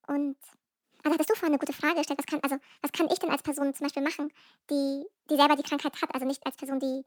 Und also hattest du vorhin eine gute Frage gestellt. Was kann, also was kann ich denn als Person zum Beispiel machen, die die selber die Krankheit hat, also nicht als Person, die